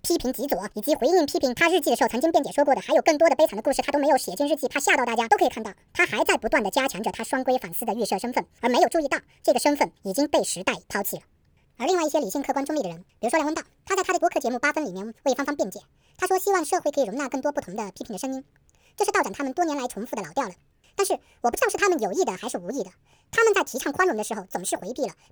批评极左，以及回应批评他日记的时候曾经辩解说过的，还有更多的悲惨的故事他都没有写进日记，怕吓到大家。都可以看到，他还在不断的加强着他双规反思的预设身份，而没有注意到这个身份已经被时代抛弃了。而另外一些理性、客观、中立的人，比如说梁文道。他在他的博客节目《八分》里面为芳芳辩解，他说：“希望社会可以容纳更多不同的批评的声音。”这是道长他们多年来重复的老调了。但是我不知道是他们有意的还是无意的，他们在提倡宽容的时候，总是回避了